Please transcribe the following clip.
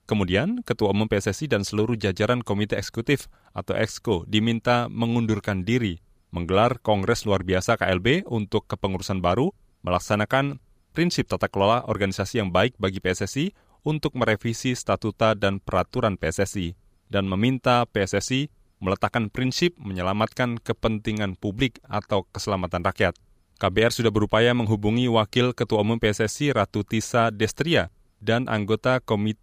Kemudian, Ketua Umum PSSI dan seluruh jajaran Komite Eksekutif atau EXCO diminta mengundurkan diri, menggelar Kongres Luar Biasa KLB untuk kepengurusan baru, melaksanakan prinsip tata kelola organisasi yang baik bagi PSSI untuk merevisi statuta dan peraturan PSSI, dan meminta PSSI meletakkan prinsip menyelamatkan kepentingan publik atau keselamatan rakyat. KBR sudah berupaya menghubungi Wakil Ketua Umum PSSI Ratu Tisa Destria dan anggota